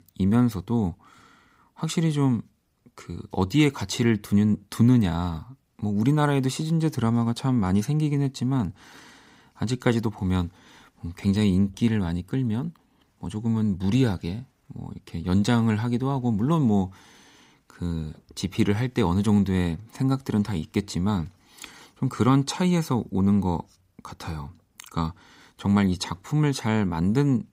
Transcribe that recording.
확실히 좀그 어디에 가치를 두는, 두느냐. 뭐 우리나라에도 시즌제 드라마가 참 많이 생기긴 했지만 아직까지도 보면 굉장히 인기를 많이 끌면 뭐 조금은 무리하게 뭐 이렇게 연장을 하기도 하고 물론 뭐그 집필을 할때 어느 정도의 생각들은 다 있겠지만 좀 그런 차이에서 오는 것 같아요. 그러니까 정말 이 작품을 잘 만든